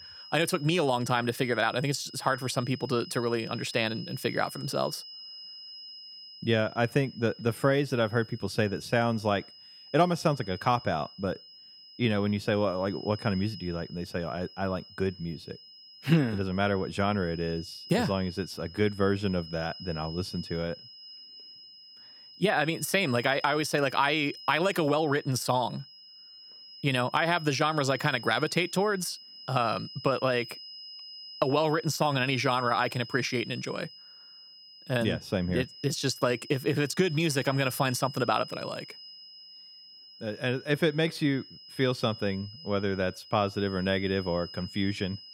i know it took me a long time to figure that out i think it's, just, it's hard for some people to to really understand and, and figure out for themselves yeah, I think the the phrase that I've heard people say that sounds like it almost sounds like a cop out, but you know, when you say, well, like, what kind of music do you like? And they say, oh, I, I like good music. Hmm. It doesn't matter what genre it is. Yeah. As long as it's a good version of that, then I'll listen to it. Yeah, I mean, same. Like, I, I always say, like, I, I like a well written song. You know, I have the genres I kind of gravitate towards, um, but like a well written song in any genre, I can appreciate and enjoy. And yeah, same here. It, it's just like if, if it's good music, I'm gonna find something about it that I like. Uh, and if it makes you feel something, whether that's positive or negative or confusion,